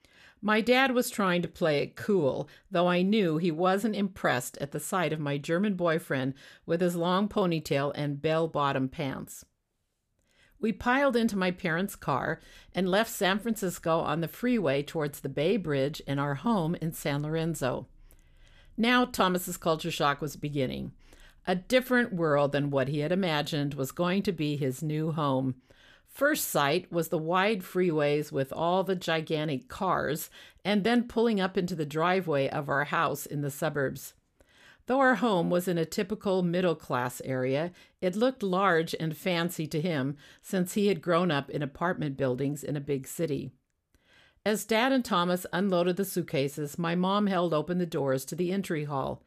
My dad was trying to play it cool, though I knew he wasn't impressed at the sight of my German boyfriend with his long ponytail and bell-bottom pants. We piled into my parents' car and left San Francisco on the freeway towards the Bay Bridge and our home in San Lorenzo. Now Thomas's culture shock was beginning. A different world than what he had imagined was going to be his new home. First sight was the wide freeways with all the gigantic cars, and then pulling up into the driveway of our house in the suburbs. Though our home was in a typical middle class area, it looked large and fancy to him since he had grown up in apartment buildings in a big city. As Dad and Thomas unloaded the suitcases, my mom held open the doors to the entry hall.